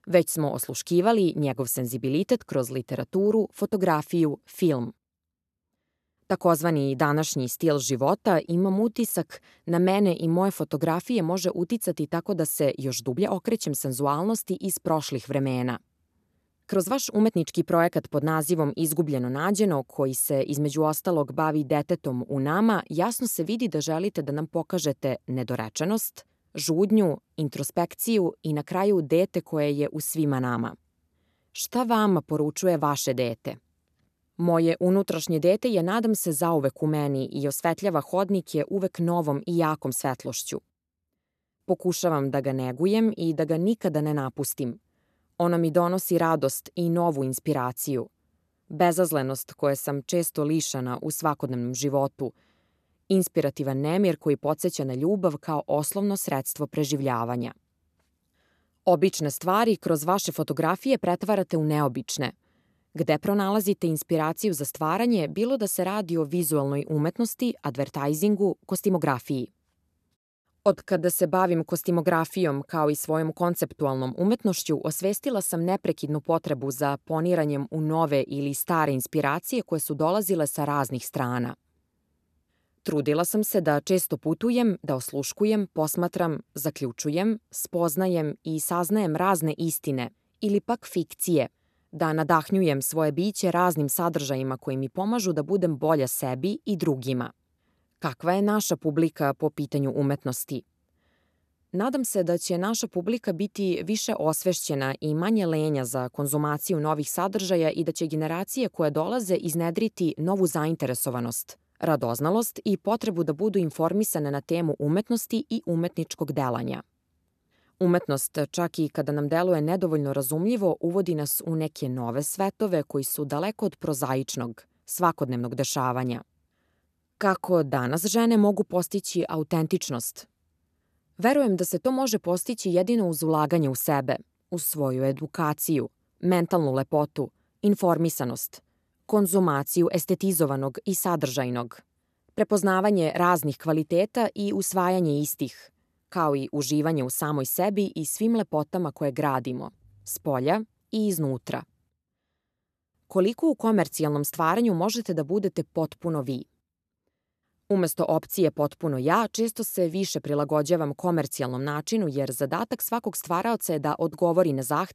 Već smo osluškivali njegov senzibilitet kroz literaturu, fotografiju, film. Takozvani današnji stil života imam utisak na mene i moje fotografije može uticati tako da se još dublje okrećem senzualnosti iz prošlih vremena. Kroz vaš umetnički projekat pod nazivom Izgubljeno nađeno, koji se između ostalog bavi detetom u nama, jasno se vidi da želite da nam pokažete nedorečenost, žudnju, introspekciju i na kraju dete koje je u svima nama. Šta vama poručuje vaše dete? Moje unutrašnje dete je, nadam se, zauvek u meni i osvetljava hodnik je uvek novom i jakom svetlošću. Pokušavam da ga negujem i da ga nikada ne napustim. Ona mi donosi radost i novu inspiraciju. Bezazlenost koje sam često lišana u svakodnevnom životu. Inspirativan nemir koji podsjeća na ljubav kao oslovno sredstvo preživljavanja. Obične stvari kroz vaše fotografije pretvarate u neobične. Gde pronalazite inspiraciju za stvaranje bilo da se radi o vizualnoj umetnosti, advertajzingu, kostimografiji? Od kada se bavim kostimografijom kao i svojom konceptualnom umetnošću, osvestila sam neprekidnu potrebu za poniranjem u nove ili stare inspiracije koje su dolazile sa raznih strana. Trudila sam se da često putujem, da osluškujem, posmatram, zaključujem, spoznajem i saznajem razne istine ili pak fikcije da nadahnjujem svoje biće raznim sadržajima koji mi pomažu da budem bolja sebi i drugima. Kakva je naša publika po pitanju umetnosti? Nadam se da će naša publika biti više osvešćena i manje lenja za konzumaciju novih sadržaja i da će generacije koje dolaze iznedriti novu zainteresovanost, radoznalost i potrebu da budu informisane na temu umetnosti i umetničkog delanja. Umetnost, čak i kada nam deluje nedovoljno razumljivo, uvodi nas u neke nove svetove koji su daleko od prozaičnog, svakodnevnog dešavanja. Kako danas žene mogu postići autentičnost? Verujem da se to može postići jedino uz ulaganje u sebe, u svoju edukaciju, mentalnu lepotu, informisanost, konzumaciju estetizovanog i sadržajnog, prepoznavanje raznih kvaliteta i usvajanje istih kao i uživanje u samoj sebi i svim lepotama koje gradimo, s polja i iznutra. Koliko u komercijalnom stvaranju možete da budete potpuno vi? Umesto opcije potpuno ja, često se više prilagođavam komercijalnom načinu jer zadatak svakog stvaraoca je da odgovori na